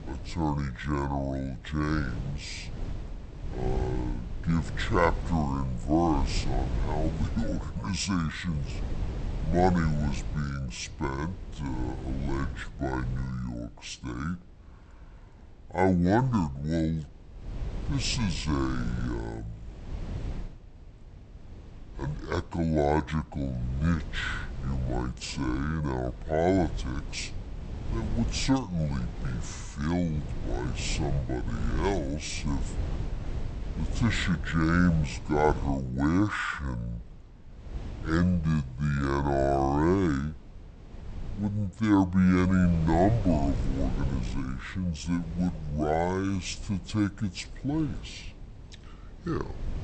Attorney General James uh, give chapter and verse on how the organization's money was being spent, uh, alleged by New York State, I wondered, well, this is a um, an ecological niche, you might say, in our politics that would certainly be filled by somebody else if Letitia James got her wish and. Ended the NRA, wouldn't there be any number of organizations that would rise to take its place? Yeah,